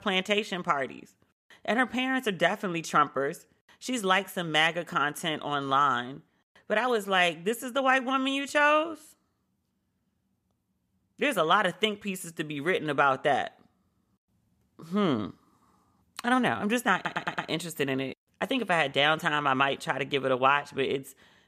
plantation parties. And her parents are definitely Trumpers. She's like some MAGA content online. But I was like, This is the white woman you chose? There's a lot of think pieces to be written about that. Hmm. I don't know. I'm just not interested in it. I think if I had downtime, I might try to give it a watch, but it's